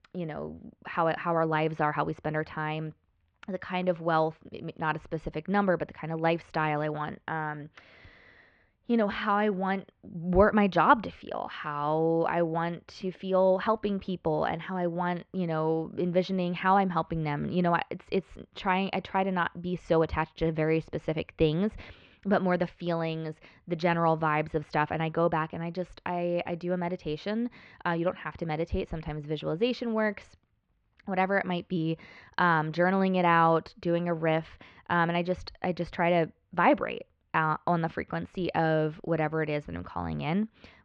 you know, how how our lives are, how we spend our time, the kind of wealth—not a specific number, but the kind of lifestyle I want. Um, you know, how I want work my job to feel, how I want to feel helping people and how I want, you know, envisioning how I'm helping them. You know, it's, it's trying, I try to not be so attached to very specific things, but more the feelings, the general vibes of stuff. And I go back and I just, I, I do a meditation. Uh, you don't have to meditate. Sometimes visualization works, whatever it might be, um, journaling it out, doing a riff. Um, and I just, I just try to vibrate, uh, on the frequency of whatever it is that i'm calling in